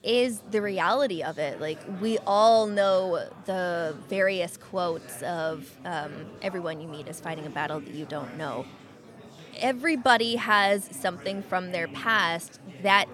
is the reality of it. Like, we all know the various quotes of um, everyone you meet is fighting a battle that you don't know. Everybody has something from their past that